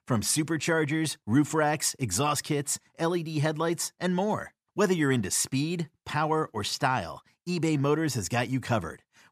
from superchargers, roof racks, exhaust kits, LED headlights, and more. Whether you're into speed, power, or style, eBay Motors has got you covered.